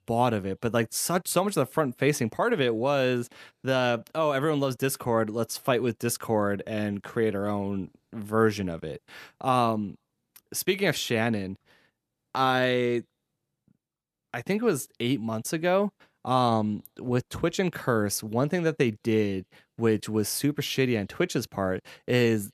bought of it but like such so much of the front facing part of it was the oh everyone loves Discord let's fight with Discord and create our own version of it um speaking of shannon i i think it was 8 months ago um, with twitch and curse one thing that they did which was super shitty on twitch's part is